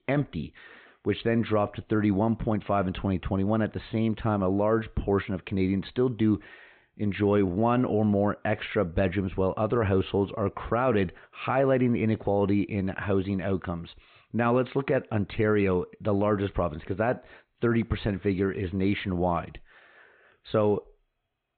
empty, which then dropped to 31.5 in 2021. At the same time, a large portion of Canadians still do Enjoy one or more extra bedrooms while other households are crowded, highlighting the inequality in housing outcomes. Now, let's look at Ontario, the largest province, because that 30% figure is nationwide. So